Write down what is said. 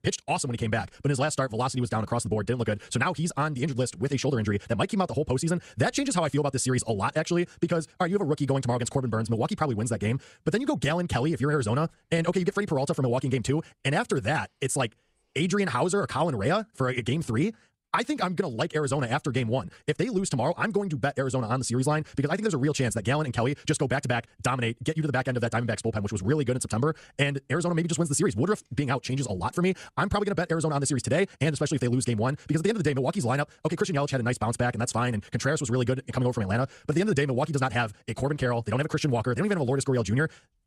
pitched awesome when he came back. But in his last start, velocity was down across the board, didn't look good. So now he's on the injured list with a shoulder injury that might keep him out the whole postseason. That changes how I feel about this series a lot, actually, because, all right, you have a rookie going tomorrow against Corbin Burns. Milwaukee probably wins that game. But then you go Galen Kelly, if you're Arizona, and okay, you get Freddie Peralta for Milwaukee in game two. And after that, it's like Adrian Hauser or Colin Rea for a, a game three. I think I'm gonna like Arizona after Game One. If they lose tomorrow, I'm going to bet Arizona on the series line because I think there's a real chance that Gallon and Kelly just go back to back, dominate, get you to the back end of that Diamondbacks bullpen, which was really good in September, and Arizona maybe just wins the series. Woodruff being out changes a lot for me. I'm probably gonna bet Arizona on the series today, and especially if they lose Game One, because at the end of the day, Milwaukee's lineup. Okay, Christian Yelich had a nice bounce back, and that's fine, and. Contreras was really good at coming over from Atlanta. But at the end of the day, Milwaukee does not have a Corbin Carroll. They don't have a Christian Walker. They don't even have a Lourdes Goriel Jr.